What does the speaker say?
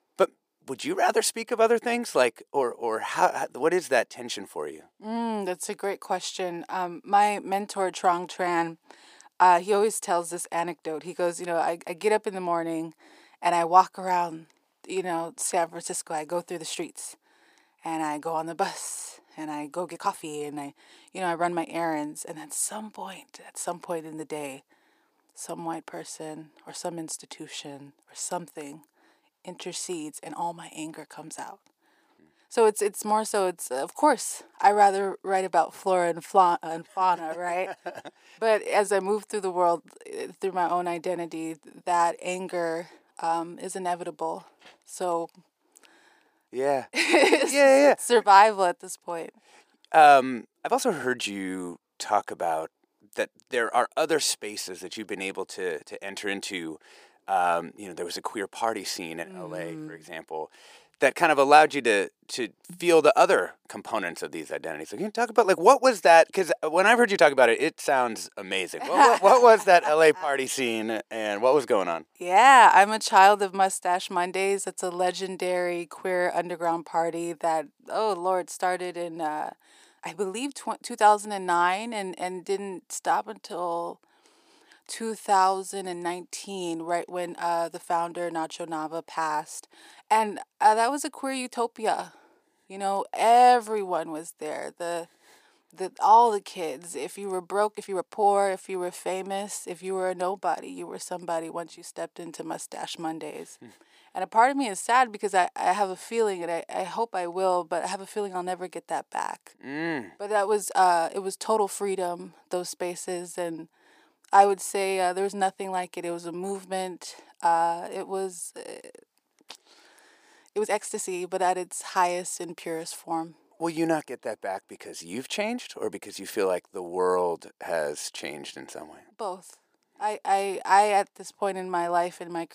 But would you rather speak of other things, like, or, or how? What is that tension for you? Mm, that's a great question. Um, my mentor Trong Tran, uh, he always tells this anecdote. He goes, you know, I, I get up in the morning, and I walk around you know san francisco i go through the streets and i go on the bus and i go get coffee and i you know i run my errands and at some point at some point in the day some white person or some institution or something intercedes and all my anger comes out so it's it's more so it's of course i rather write about flora and, fla- and fauna right but as i move through the world through my own identity that anger um, is inevitable, so yeah. it's yeah, yeah yeah survival at this point um i've also heard you talk about that there are other spaces that you've been able to to enter into um you know, there was a queer party scene in l a for example. That kind of allowed you to to feel the other components of these identities. So like, can you talk about like what was that? Because when I've heard you talk about it, it sounds amazing. What, what, what was that L.A. party scene and what was going on? Yeah, I'm a child of Mustache Mondays. It's a legendary queer underground party that, oh Lord, started in uh, I believe tw- 2009 and and didn't stop until 2019. Right when uh, the founder Nacho Nava passed and uh, that was a queer utopia you know everyone was there the the all the kids if you were broke if you were poor if you were famous if you were a nobody you were somebody once you stepped into mustache mondays and a part of me is sad because i, I have a feeling and I, I hope i will but i have a feeling i'll never get that back mm. but that was uh, it was total freedom those spaces and i would say uh, there was nothing like it it was a movement uh, it was uh, it was ecstasy but at its highest and purest form. Will you not get that back because you've changed or because you feel like the world has changed in some way? Both. I I, I at this point in my life and my